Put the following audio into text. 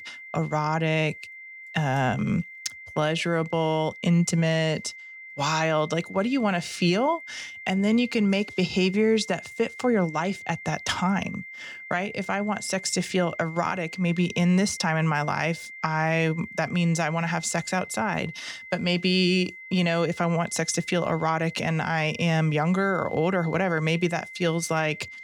erotic um, pleasurable intimate wild like what do you want to feel and then you can make behaviors that fit for your life at that time right if i want sex to feel erotic maybe in this time in my life i that means i want to have sex outside but maybe you know if i want sex to feel erotic and i am younger or older or whatever maybe that feels like